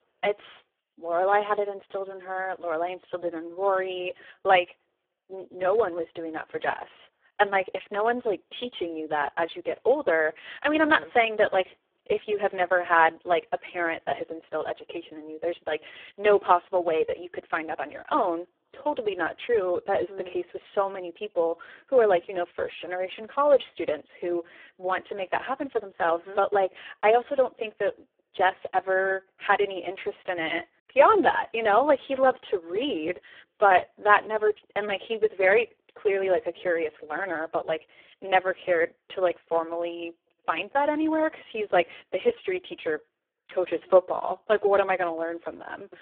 it's Lorelei had it instilled in her. Lorelai instilled it in Rory. Like, n- no one was doing that for Jess. And, like, if no one's like teaching you that as you get older, I mean, mm-hmm. I'm not saying that, like, if you have never had like a parent that has instilled education in you, there's like no possible way that you could find that on your own. Totally not true. That is mm-hmm. the case with so many people who are like, you know, first generation college students who want to make that happen for themselves. Mm-hmm. But, like, I also don't think that. Jess ever had any interest in it beyond that. You know, like he loved to read, but that never, and like he was very clearly like a curious learner, but like never cared to like formally find that anywhere because he's like the history teacher coaches football. Like, what am I going to learn from them?